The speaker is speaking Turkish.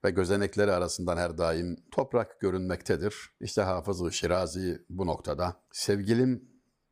ve gözenekleri arasından her daim toprak görünmektedir. İşte hafızı Şirazi bu noktada. Sevgilim